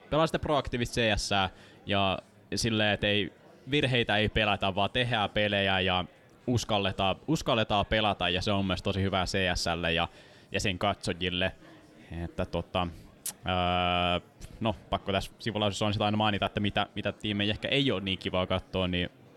pelaa sitä proaktiivista CS, ja silleen, että ei, virheitä ei pelata, vaan tehdään pelejä, ja uskalletaan, uskalletaa pelata, ja se on myös tosi hyvää CS, ja, ja sen katsojille, että tota, öö, no pakko tässä sivulla, on sitä aina mainita, että mitä, mitä tiimejä ehkä ei ole niin kivaa katsoa, niin